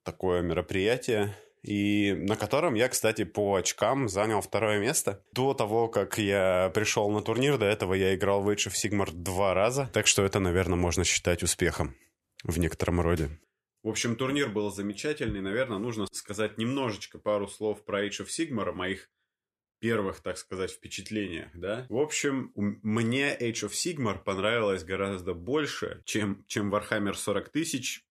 такое мероприятие, и на котором я, кстати, по очкам занял второе место. До того, как я пришел на турнир, до этого я играл в Age of Sigmar два раза, так что это, наверное, можно считать успехом в некотором роде. В общем, турнир был замечательный, наверное, нужно сказать немножечко пару слов про Age of Sigmar моих первых, так сказать, впечатлениях, да? В общем, мне Age of Sigmar понравилось гораздо больше, чем, чем Warhammer 40 тысяч